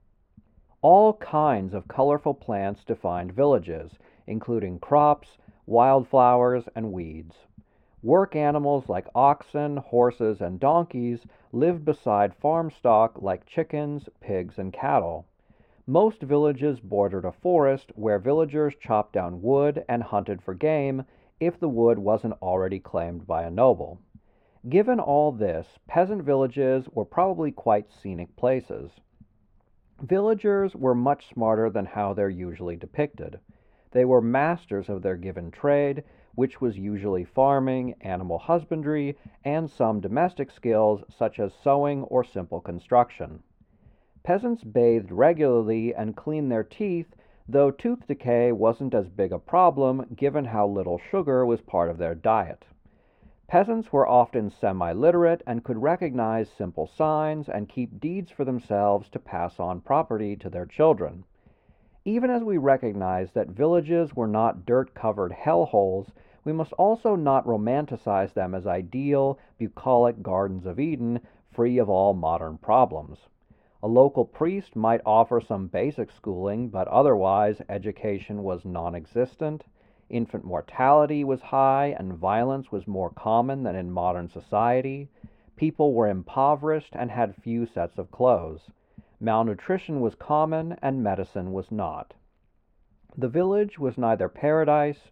All kinds of colorful plants defined villages, including crops, wildflowers, and weeds. Work animals like oxen, horses, and donkeys lived beside farm stock like chickens, pigs, and cattle. Most villages bordered a forest where villagers chopped down wood and hunted for game if the wood wasn't already claimed by a noble. Given all this, peasant villages were probably quite scenic places. Villagers were much smarter than how they're usually depicted. They were masters of their given trade, which was usually farming, animal husbandry, and some domestic skills such as sewing or simple construction. Peasants bathed regularly and cleaned their teeth, though tooth decay wasn't as big a problem given how little sugar was part of their diet. Peasants were often semi literate and could recognize simple signs and keep deeds for themselves to pass on property to their children. Even as we recognize that villages were not dirt covered hellholes, we must also not romanticize them as ideal, bucolic gardens of Eden free of all modern problems. A local priest might offer some basic schooling, but otherwise education was non existent. Infant mortality was high, and violence was more common than in modern society. People were impoverished and had few sets of clothes. Malnutrition was common, and medicine was not. The village was neither paradise